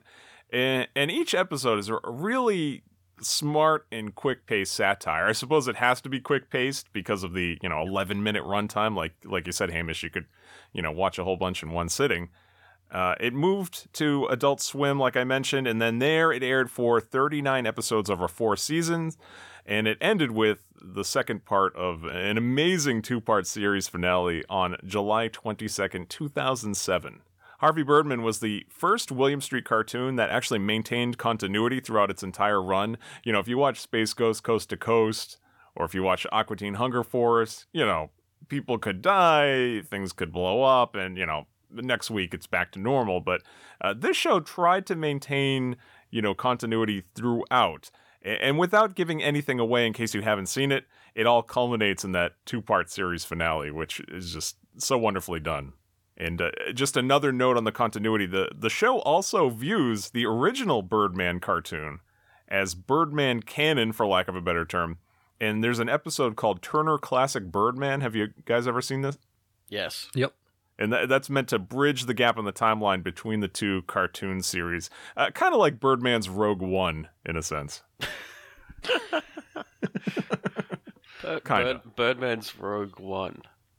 and and each episode is a really smart and quick-paced satire i suppose it has to be quick-paced because of the you know 11 minute runtime like like you said hamish you could you know watch a whole bunch in one sitting uh, it moved to adult swim like i mentioned and then there it aired for 39 episodes over four seasons and it ended with the second part of an amazing two-part series finale on july 22nd 2007 Harvey Birdman was the first William Street cartoon that actually maintained continuity throughout its entire run. You know, if you watch Space Ghost Coast to Coast, or if you watch Aquatine Hunger Force, you know people could die, things could blow up, and you know the next week it's back to normal. But uh, this show tried to maintain, you know, continuity throughout, and without giving anything away, in case you haven't seen it, it all culminates in that two-part series finale, which is just so wonderfully done. And uh, just another note on the continuity the, the show also views the original Birdman cartoon as Birdman canon, for lack of a better term. And there's an episode called Turner Classic Birdman. Have you guys ever seen this? Yes. Yep. And th- that's meant to bridge the gap in the timeline between the two cartoon series. Uh, kind of like Birdman's Rogue One, in a sense. kind Bird- of. Birdman's Rogue One.